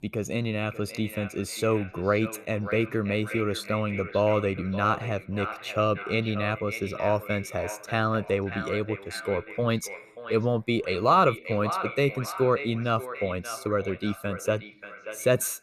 because Indianapolis defense is so great and Baker Mayfield is throwing the ball. They do not have Nick Chubb. Indianapolis's offense has talent. They will be able to score points. It won't be a lot of points, but they can score enough points to where their defense set, sets